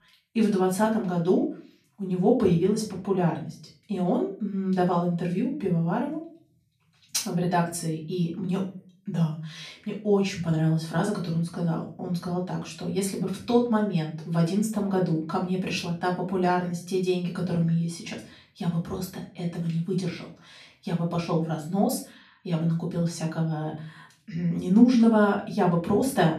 И в 2020 году у него появилась популярность. И он давал интервью Пивоварову в редакции. И мне, да, мне очень понравилась фраза, которую он сказал. Он сказал так, что если бы в тот момент, в 2011 году, ко мне пришла та популярность, те деньги, которые у меня есть сейчас, я бы просто этого не выдержал. Я бы пошел в разнос, я бы накупил всякого ненужного, я бы просто